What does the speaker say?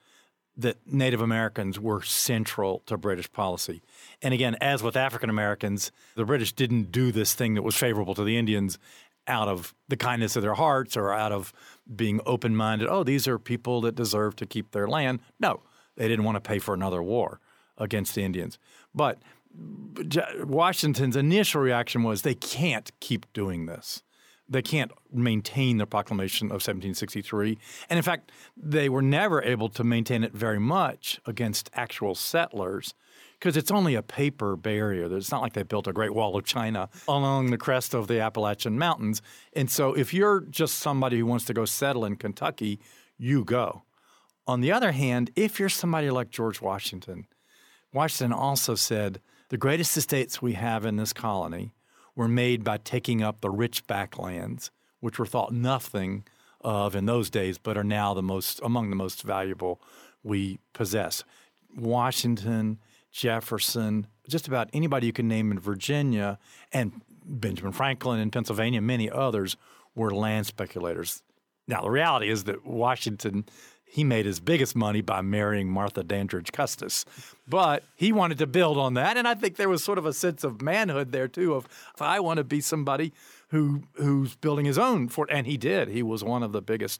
that Native Americans were central to British policy. And again, as with African Americans, the British didn't do this thing that was favorable to the Indians out of the kindness of their hearts or out of being open minded. Oh, these are people that deserve to keep their land. No, they didn't want to pay for another war against the Indians. But Washington's initial reaction was they can't keep doing this they can't maintain the proclamation of 1763 and in fact they were never able to maintain it very much against actual settlers because it's only a paper barrier it's not like they built a great wall of china along the crest of the appalachian mountains and so if you're just somebody who wants to go settle in kentucky you go on the other hand if you're somebody like george washington washington also said the greatest estates we have in this colony were made by taking up the rich backlands which were thought nothing of in those days but are now the most among the most valuable we possess Washington Jefferson just about anybody you can name in Virginia and Benjamin Franklin in Pennsylvania many others were land speculators now the reality is that Washington he made his biggest money by marrying Martha Dandridge Custis, but he wanted to build on that, and I think there was sort of a sense of manhood there too. Of if I want to be somebody who who's building his own fort, and he did. He was one of the biggest